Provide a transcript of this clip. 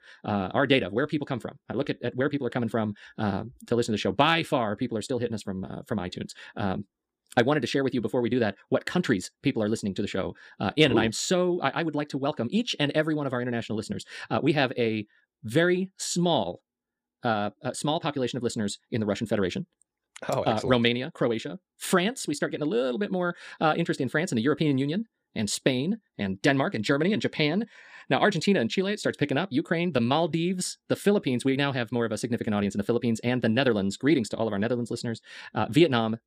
uh, our data of where people come from, I look at, at where people are coming from uh, to listen to the show. By far, people are still hitting us from uh, from iTunes. Um, I wanted to share with you before we do that what countries people are listening to the show uh in Ooh. and i am so I, I would like to welcome each and every one of our international listeners uh we have a very small uh a small population of listeners in the russian federation oh uh, romania croatia france we start getting a little bit more uh interest in france and the european union and spain and denmark and germany and japan now argentina and chile it starts picking up ukraine the maldives the philippines we now have more of a significant audience in the philippines and the netherlands greetings to all of our netherlands listeners uh, vietnam